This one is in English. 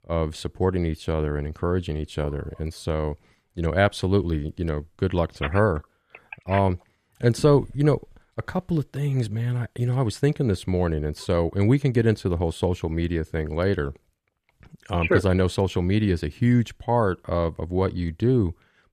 of supporting each other and encouraging each other. And so, you know, absolutely, you know, good luck to her. Um, And so, you know, a couple of things, man, I, you know, I was thinking this morning and so, and we can get into the whole social media thing later, because um, sure. I know social media is a huge part of, of what you do.